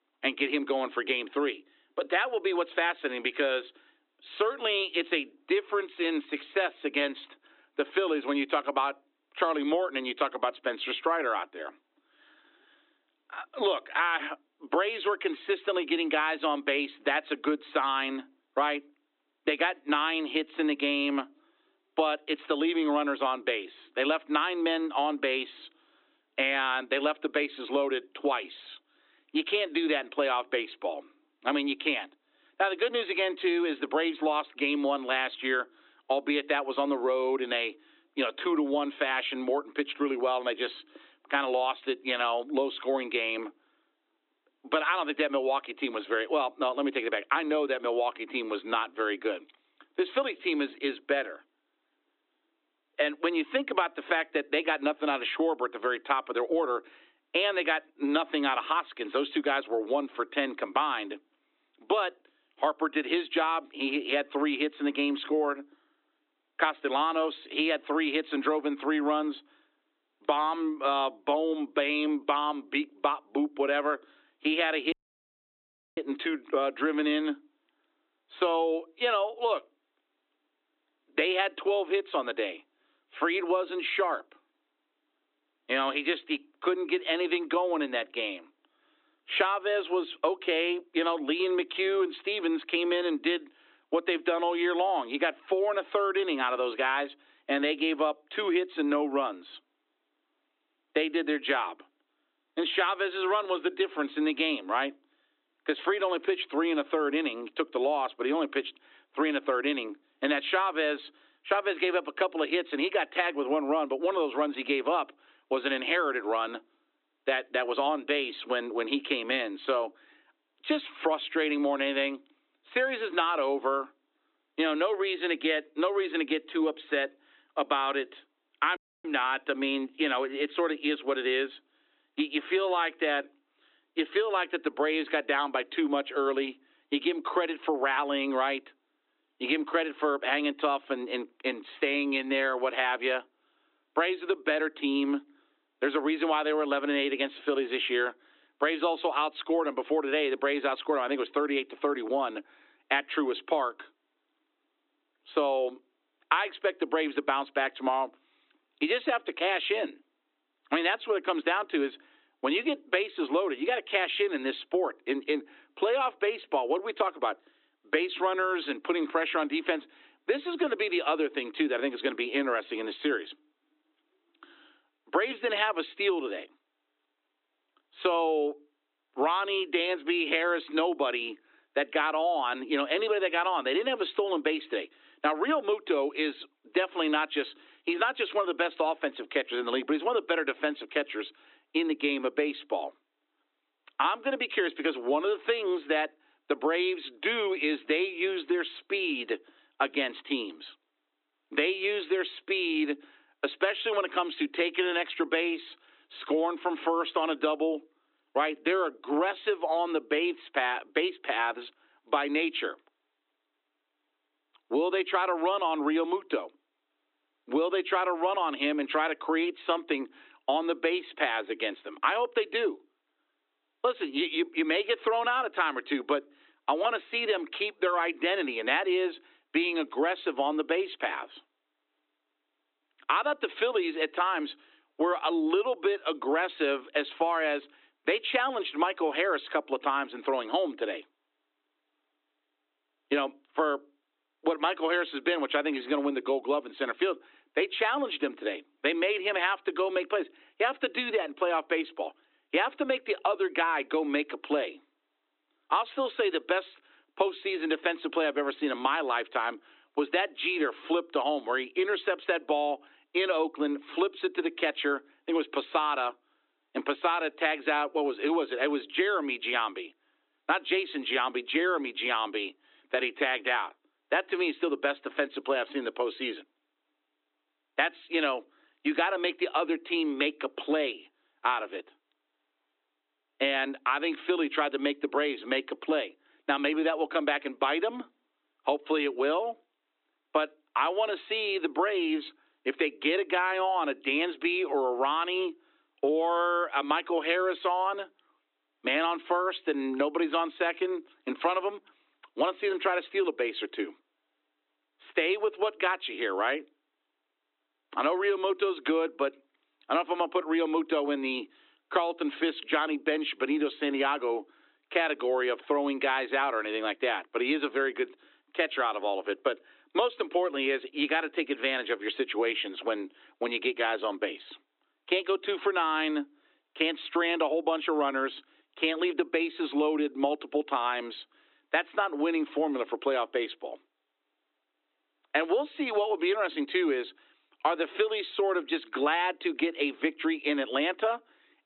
and get him going for game three. But that will be what's fascinating because certainly it's a difference in success against the Phillies when you talk about Charlie Morton and you talk about Spencer Strider out there. Look, uh, Braves were consistently getting guys on base. That's a good sign, right? They got nine hits in the game, but it's the leaving runners on base. They left nine men on base and they left the bases loaded twice. You can't do that in playoff baseball. I mean, you can't. Now the good news again, too, is the Braves lost game one last year, albeit that was on the road in a, you know, two to one fashion. Morton pitched really well and they just kind of lost it, you know, low scoring game. But I don't think that Milwaukee team was very well, no, let me take it back. I know that Milwaukee team was not very good. This Phillies team is is better. And when you think about the fact that they got nothing out of Schwarber at the very top of their order. And they got nothing out of Hoskins. Those two guys were one for 10 combined. But Harper did his job. He had three hits in the game scored. Castellanos, he had three hits and drove in three runs. Bomb, uh, boom, bame, bomb, beep, bop, boop, whatever. He had a hit and two uh, driven in. So, you know, look, they had 12 hits on the day. Freed wasn't sharp you know, he just he couldn't get anything going in that game. chavez was okay. you know, lee and mchugh and stevens came in and did what they've done all year long. he got four and a third inning out of those guys, and they gave up two hits and no runs. they did their job. and chavez's run was the difference in the game, right? because freed only pitched three and a third inning, he took the loss, but he only pitched three and a third inning. and that chavez, chavez gave up a couple of hits, and he got tagged with one run, but one of those runs he gave up, was an inherited run that, that was on base when when he came in so just frustrating more than anything series is not over you know no reason to get no reason to get too upset about it i'm not i mean you know it, it sort of is what it is you, you feel like that You feel like that the Braves got down by too much early you give them credit for rallying right you give them credit for hanging tough and and, and staying in there or what have you Braves are the better team there's a reason why they were 11 and 8 against the Phillies this year. Braves also outscored them before today. The Braves outscored them, I think it was 38 to 31 at Truist Park. So, I expect the Braves to bounce back tomorrow. You just have to cash in. I mean, that's what it comes down to is when you get bases loaded, you got to cash in in this sport in in playoff baseball. What do we talk about? Base runners and putting pressure on defense. This is going to be the other thing too that I think is going to be interesting in this series. Braves didn't have a steal today. So, Ronnie Dansby, Harris, nobody that got on, you know, anybody that got on, they didn't have a stolen base today. Now, Real Muto is definitely not just he's not just one of the best offensive catchers in the league, but he's one of the better defensive catchers in the game of baseball. I'm going to be curious because one of the things that the Braves do is they use their speed against teams. They use their speed Especially when it comes to taking an extra base, scoring from first on a double, right? They're aggressive on the base, path, base paths by nature. Will they try to run on Rio Muto? Will they try to run on him and try to create something on the base paths against them? I hope they do. Listen, you, you, you may get thrown out a time or two, but I want to see them keep their identity, and that is being aggressive on the base paths. I thought the Phillies at times were a little bit aggressive as far as they challenged Michael Harris a couple of times in throwing home today. You know, for what Michael Harris has been, which I think he's going to win the gold glove in center field, they challenged him today. They made him have to go make plays. You have to do that in playoff baseball. You have to make the other guy go make a play. I'll still say the best postseason defensive play I've ever seen in my lifetime was that Jeter flipped to home where he intercepts that ball. In Oakland, flips it to the catcher. I think it was Posada, and Posada tags out. What was it? Was it? It was Jeremy Giambi, not Jason Giambi. Jeremy Giambi that he tagged out. That to me is still the best defensive play I've seen in the postseason. That's you know you got to make the other team make a play out of it, and I think Philly tried to make the Braves make a play. Now maybe that will come back and bite them. Hopefully it will, but I want to see the Braves. If they get a guy on a Dansby or a Ronnie or a Michael Harris on, man on first and nobody's on second in front of them, want to see them try to steal a base or two. Stay with what got you here, right? I know Rio Muto's good, but I don't know if I'm gonna put Rio Muto in the Carlton Fisk, Johnny Bench, Benito Santiago category of throwing guys out or anything like that. But he is a very good catcher out of all of it, but. Most importantly, is you got to take advantage of your situations when, when you get guys on base. Can't go two for nine, can't strand a whole bunch of runners, can't leave the bases loaded multiple times. That's not winning formula for playoff baseball. And we'll see what would be interesting, too, is are the Phillies sort of just glad to get a victory in Atlanta